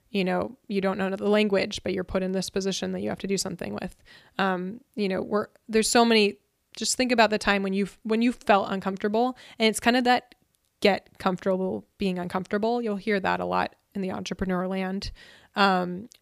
you know you don't know the language, but you're put in this position that you have to do something with. Um, you know, we're, there's so many. Just think about the time when you when you felt uncomfortable, and it's kind of that get comfortable being uncomfortable. You'll hear that a lot in the entrepreneur land, um,